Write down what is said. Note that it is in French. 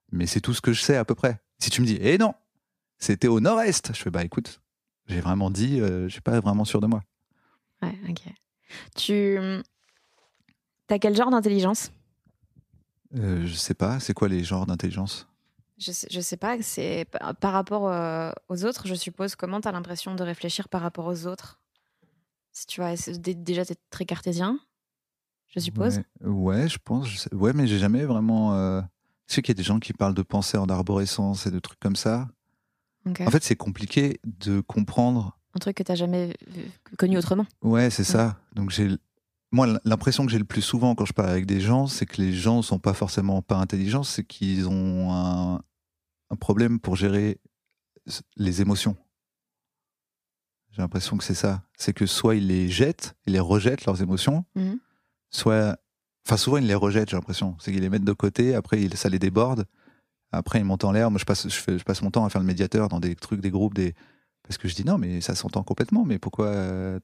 Mais c'est tout ce que je sais, à peu près. Si tu me dis, eh non, c'était au nord-est, je fais, bah, écoute, j'ai vraiment dit, je suis pas vraiment sûr de moi. Ouais, ok. Tu as quel genre d'intelligence euh, Je sais pas. C'est quoi les genres d'intelligence je sais, je sais pas. C'est p- par rapport euh, aux autres, je suppose. Comment t'as l'impression de réfléchir par rapport aux autres Si tu vois, d- déjà t'es très cartésien. Je suppose. Ouais, ouais je pense. Je sais... Ouais, mais j'ai jamais vraiment. Tu euh... sais qu'il y a des gens qui parlent de pensée en arborescence et de trucs comme ça okay. En fait, c'est compliqué de comprendre. Un truc que t'as jamais connu autrement. Ouais, c'est ça. Donc, j'ai, moi, l'impression que j'ai le plus souvent quand je parle avec des gens, c'est que les gens sont pas forcément pas intelligents, c'est qu'ils ont un, un problème pour gérer les émotions. J'ai l'impression que c'est ça. C'est que soit ils les jettent, ils les rejettent leurs émotions, mm-hmm. soit, enfin, souvent ils les rejettent, j'ai l'impression. C'est qu'ils les mettent de côté, après, ça les déborde, après ils montent en l'air, moi, je passe, je, fais... je passe mon temps à faire le médiateur dans des trucs, des groupes, des, parce que je dis non mais ça s'entend complètement mais pourquoi